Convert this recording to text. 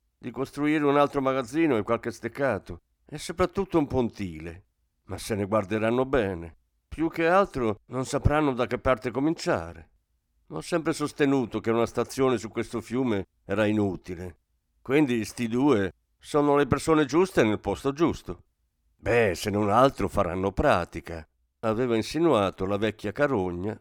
di costruire un altro magazzino e qualche steccato, e soprattutto un pontile. Ma se ne guarderanno bene più che altro non sapranno da che parte cominciare. Ho sempre sostenuto che una stazione su questo fiume era inutile. Quindi questi due sono le persone giuste nel posto giusto. Beh, se non altro faranno pratica, aveva insinuato la vecchia Carogna